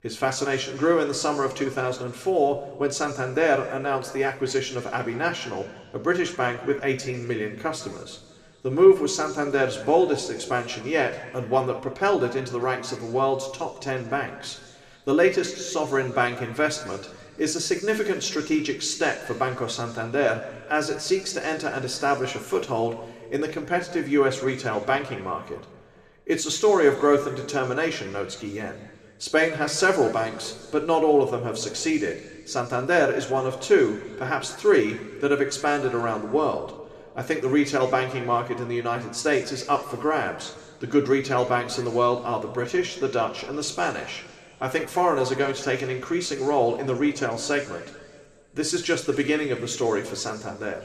His fascination grew in the summer of 2004 when Santander announced the acquisition of Abbey National, a British bank with 18 million customers. The move was Santander's boldest expansion yet, and one that propelled it into the ranks of the world's top ten banks. The latest sovereign bank investment is a significant strategic step for Banco Santander as it seeks to enter and establish a foothold in the competitive U.S. retail banking market. It's a story of growth and determination, notes Guillén. Spain has several banks, but not all of them have succeeded. Santander is one of two, perhaps three, that have expanded around the world. I think the retail banking market in the United States is up for grabs. The good retail banks in the world are the British, the Dutch, and the Spanish. I think foreigners are going to take an increasing role in the retail segment. This is just the beginning of the story for Santander.